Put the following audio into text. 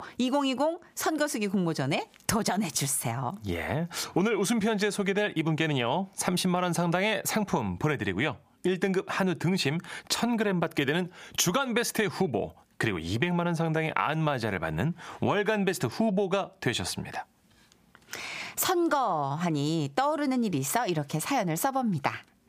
2020 선거수기 공모전에 도전해 주세요. 예, 오늘 웃음 편지에 소개될 이분께는요, 30만 원 상당의 상품 보내드리고요. 1등급 한우 등심 1 0 0 0 g 받게 되는 주간 베스트의 후보 그리고 200만 원 상당의 안마자를 받는 월간 베스트 후보가 되셨습니다. 선거 하니 떠오르는 일이 있어 이렇게 사연을 써봅니다.